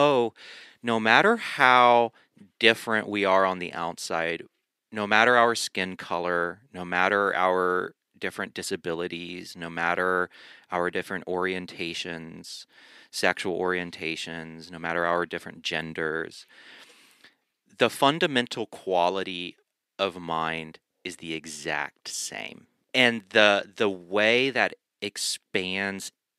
no matter how different we are on the outside no matter our skin color no matter our different disabilities no matter our different orientations sexual orientations no matter our different genders the fundamental quality of mind is the exact same. And the the way that expands